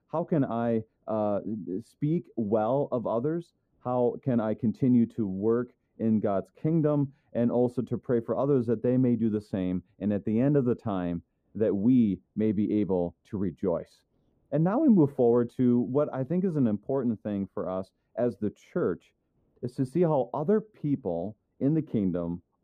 how can I uh, speak well of others? How can I continue to work in God's kingdom and also to pray for others that they may do the same? And at the end of the time, that we may be able to rejoice. And now we move forward to what I think is an important thing for us as the church is to see how other people in the kingdom